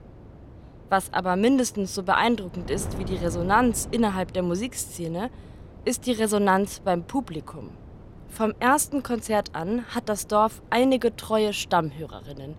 Was aber mindestens so beeindruckend ist wie die Resonanz innerhalb der Musikszene, ist die Resonanz beim Publikum. Vom ersten Konzert an hat das Dorf einige treue Stammhörerinnen,